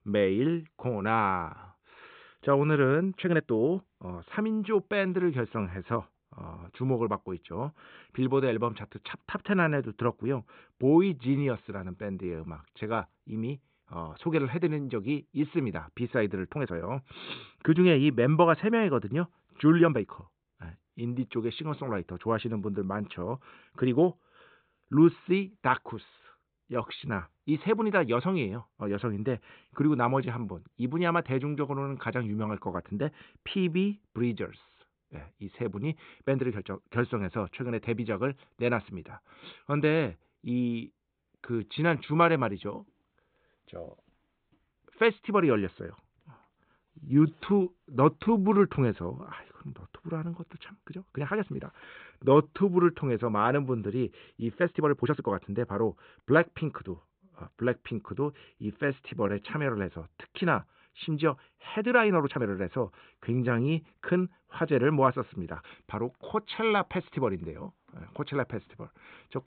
매일 코나 자 오늘은 최근에 또3인조 어, 밴드를 결성해서 어, 주목을 받고 있죠 빌보드 앨범 차트 탑 탑텐 안에도 들었고요 보이지니어스라는 밴드의 음악 제가 이미 어, 소개를 해드린 적이 있습니다. 비사이드를 통해서요. 그중에 이 멤버가 세 명이거든요. 줄리언 베이커, 네. 인디 쪽의 싱어송라이터 좋아하시는 분들 많죠. 그리고 루시 다크스 역시나 이세 분이다 여성이에요. 어, 여성인데 그리고 나머지 한분이 분이 아마 대중적으로는 가장 유명할 것 같은데 PB b r e e e r s 네. 이세 분이 밴드를 결정, 결성해서 최근에 데뷔작을 내놨습니다. 그런데 이그 지난 주말에 말이죠. 저 페스티벌이 열렸어요. 유튜브, 너튜브를 통해서, 아, 이건 너튜브라는 것도 참, 그죠? 그냥 하겠습니다. 너튜브를 통해서 많은 분들이 이 페스티벌을 보셨을 것 같은데, 바로 블랙핑크도, 블랙핑크도 이 페스티벌에 참여를 해서, 특히나 심지어 헤드라이너로 참여를 해서 굉장히 큰 화제를 모았었습니다. 바로 코첼라 페스티벌인데요. 코첼라 페스티벌. 저